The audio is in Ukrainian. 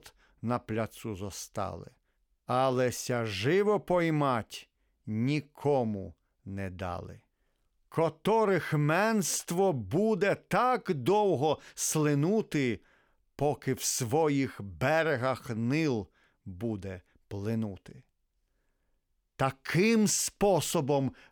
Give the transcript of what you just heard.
на пляцу зостали, але ся живо поймать нікому не дали, Которих менство буде так довго слинути, поки в своїх берегах нил буде плинути. Таким способом